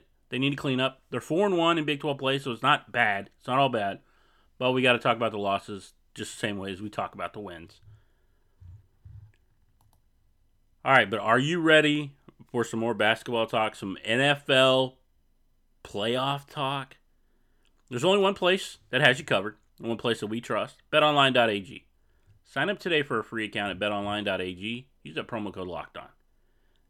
they need to clean up. They're four and one in Big Twelve play, so it's not bad. It's not all bad, but we got to talk about the losses just the same way as we talk about the wins. All right, but are you ready for some more basketball talk, some NFL playoff talk? There's only one place that has you covered, and one place that we trust, betonline.ag. Sign up today for a free account at betonline.ag, use that promo code LOCKEDON,